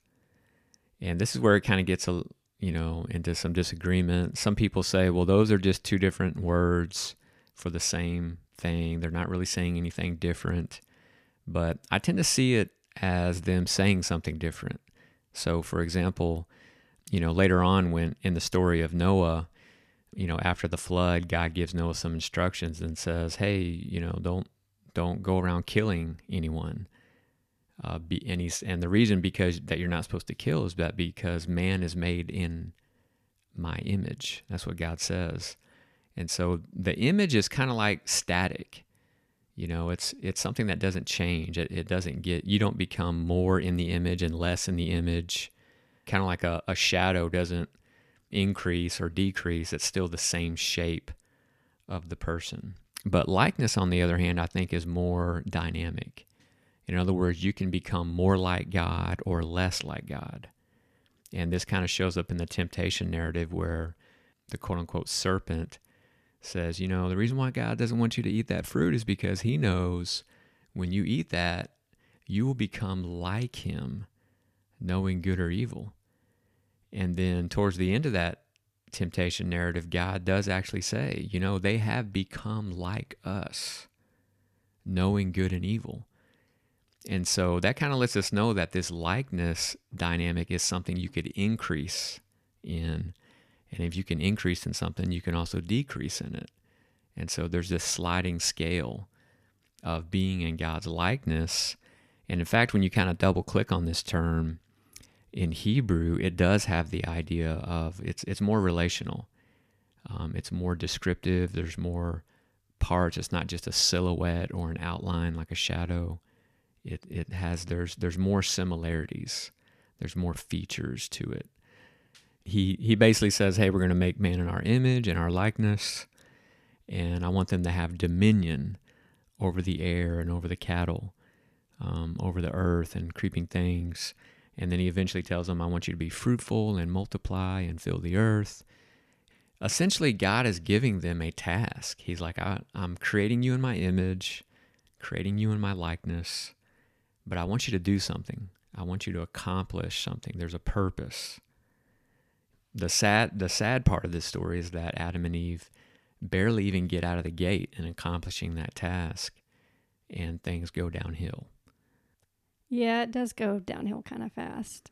and this is where it kind of gets a you know into some disagreement some people say well those are just two different words for the same thing they're not really saying anything different but i tend to see it as them saying something different so for example you know later on when in the story of noah you know after the flood god gives noah some instructions and says hey you know don't don't go around killing anyone uh, be any and the reason because that you're not supposed to kill is that because man is made in my image that's what god says and so the image is kind of like static you know it's it's something that doesn't change it, it doesn't get you don't become more in the image and less in the image Kind of like a, a shadow doesn't increase or decrease. It's still the same shape of the person. But likeness, on the other hand, I think is more dynamic. In other words, you can become more like God or less like God. And this kind of shows up in the temptation narrative where the quote unquote serpent says, you know, the reason why God doesn't want you to eat that fruit is because he knows when you eat that, you will become like him. Knowing good or evil. And then, towards the end of that temptation narrative, God does actually say, You know, they have become like us, knowing good and evil. And so that kind of lets us know that this likeness dynamic is something you could increase in. And if you can increase in something, you can also decrease in it. And so there's this sliding scale of being in God's likeness. And in fact, when you kind of double click on this term, in hebrew it does have the idea of it's, it's more relational um, it's more descriptive there's more parts it's not just a silhouette or an outline like a shadow it, it has there's, there's more similarities there's more features to it he, he basically says hey we're going to make man in our image and our likeness and i want them to have dominion over the air and over the cattle um, over the earth and creeping things and then he eventually tells them i want you to be fruitful and multiply and fill the earth essentially god is giving them a task he's like I, i'm creating you in my image creating you in my likeness but i want you to do something i want you to accomplish something there's a purpose the sad the sad part of this story is that adam and eve barely even get out of the gate in accomplishing that task and things go downhill yeah it does go downhill kind of fast,